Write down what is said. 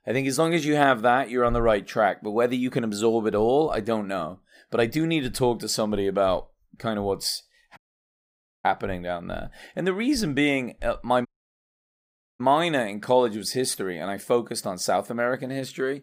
I think as long as you have that, you're on the right track. But whether you can absorb it all, I don't know. But I do need to talk to somebody about kind of what's happening down there. And the reason being, uh, my minor in college was history, and I focused on South American history.